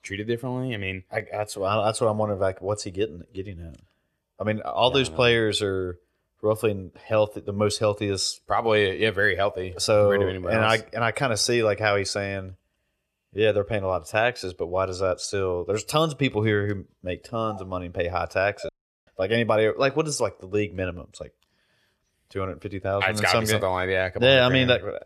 treated differently? I mean I, that's what I'm, I that's what I'm wondering like what's he getting getting at? I mean, all yeah, those players are roughly healthy the most healthiest probably yeah, very healthy. So and else. I and I kind of see like how he's saying yeah, they're paying a lot of taxes, but why does that still there's tons of people here who make tons of money and pay high taxes. Right. Like anybody like what is like the league minimum? It's like two like, yeah, yeah, hundred fifty thousand dollars. Yeah, I mean grand. that